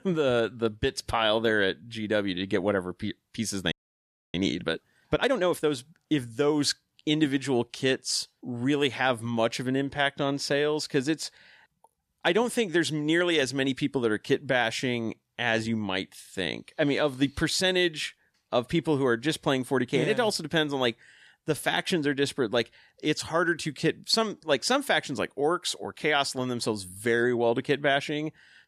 the the bits pile there at GW to get whatever pe- pieces they need. But but I don't know if those if those individual kits really have much of an impact on sales because it's i don't think there's nearly as many people that are kit bashing as you might think i mean of the percentage of people who are just playing 40k yeah. and it also depends on like the factions are disparate like it's harder to kit some like some factions like orcs or chaos lend themselves very well to kit bashing